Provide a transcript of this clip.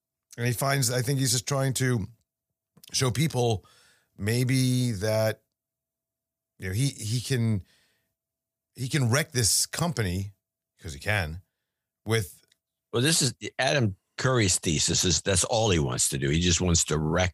and he finds. I think he's just trying to show people maybe that. You know, he, he can he can wreck this company because he can with well this is Adam Curry's thesis this is that's all he wants to do he just wants to